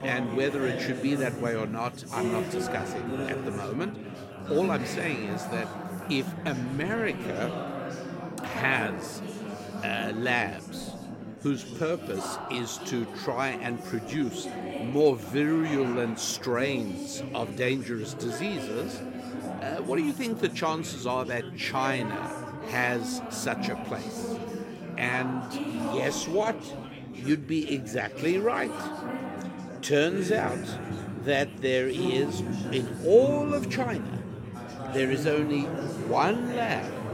and whether it should be that way or not I'm not discussing at the moment. All I'm saying is that if America has uh, labs whose purpose is to try and produce more virulent strains of dangerous diseases, uh, what do you think the chances are that China has such a place? And guess what? You'd be exactly right. Turns out that there is, in all of China, there is only one lab